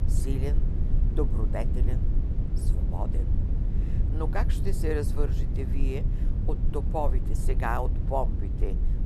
силен, добродетелен, свободен. Но как ще се развържите вие от топовите сега, от бомбите,